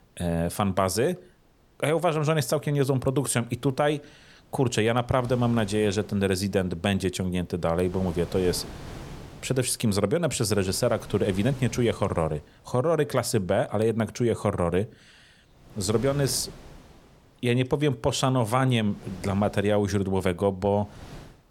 fanbazy a ja uważam, że on jest całkiem niezłą produkcją i tutaj kurczę, ja naprawdę mam nadzieję, że ten Rezydent będzie ciągnięty dalej, bo mówię, to jest przede wszystkim zrobione przez reżysera, który ewidentnie czuje horrory. Horrory klasy B, ale jednak czuje horrory. Zrobiony z ja nie powiem poszanowaniem dla materiału źródłowego, bo